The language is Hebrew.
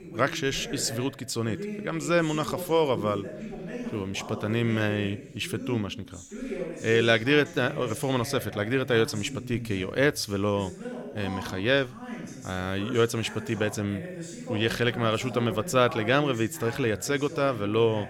רק כשיש אי סבירות קיצונית, וגם זה מונח אפור, אבל שוב, המשפטנים ישפטו, מה שנקרא. להגדיר את... רפורמה נוספת, להגדיר את היועץ המשפטי כיועץ ולא מחייב. היועץ המשפטי בעצם, הוא יהיה חלק מהרשות המבצעת לגמרי ויצטרך לייצג אותה ולא